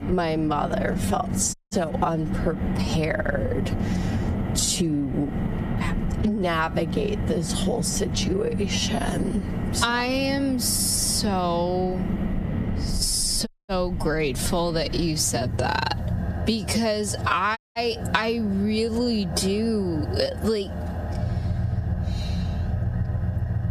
my mother felt so unprepared to navigate this whole situation so. i am so so grateful that you said that because i i really do like